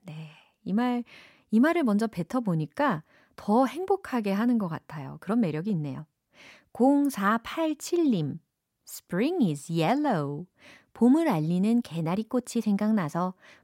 네이말이 이 말을 먼저 뱉어보니까 더 행복하게 하는 것 같아요 그런 매력이 있네요 (0487님) (Spring is yellow) 봄을 알리는 개나리꽃이 생각나서